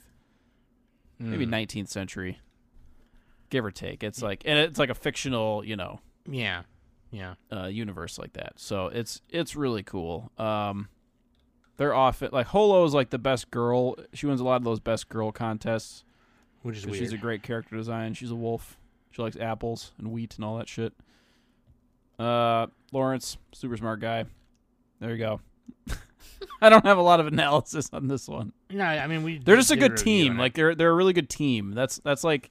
Mm. Maybe nineteenth century. Give or take. It's like and it's like a fictional, you know. Yeah. Yeah. Uh, universe like that. So it's it's really cool. Um They're off it like Holo is like the best girl. She wins a lot of those best girl contests. Which is weird. She's a great character design. She's a wolf. She likes apples and wheat and all that shit. Uh Lawrence, super smart guy. There you go. I don't have a lot of analysis on this one. No, I mean we They're just did a good a team. Like they're they're a really good team. That's that's like